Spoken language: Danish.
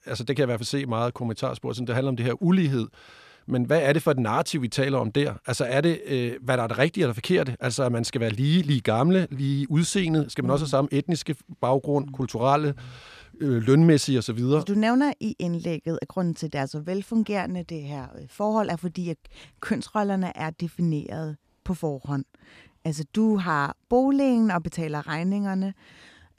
altså, det kan jeg i hvert fald se meget som det handler om det her ulighed, men hvad er det for et narrativ, vi taler om der, altså er det hvad øh, er det rigtige eller forkerte, altså at man skal være lige, lige gamle, lige udseende skal man også have samme etniske baggrund mm. kulturelle mm. Øh, lønmæssigt og så videre. Så du nævner i indlægget at grunden til at det er så velfungerende det her øh, forhold er fordi at kønsrollerne er defineret på forhånd. Altså du har boligen og betaler regningerne.